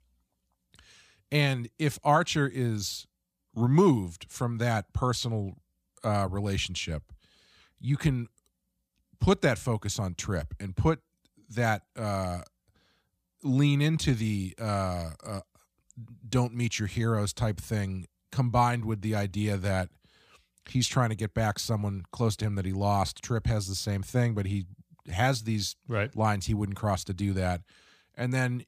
and if archer is removed from that personal uh, relationship you can put that focus on trip and put that uh, lean into the uh, uh, don't meet your heroes type thing combined with the idea that he's trying to get back someone close to him that he lost trip has the same thing but he has these right. lines he wouldn't cross to do that and then